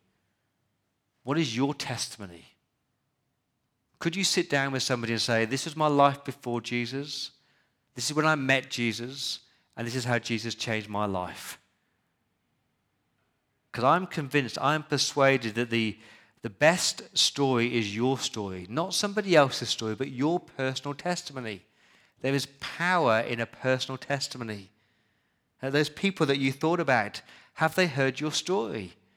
What is your testimony? Could you sit down with somebody and say, This is my life before Jesus, this is when I met Jesus, and this is how Jesus changed my life? because i'm convinced, i'm persuaded that the, the best story is your story, not somebody else's story, but your personal testimony. there is power in a personal testimony. And those people that you thought about, have they heard your story?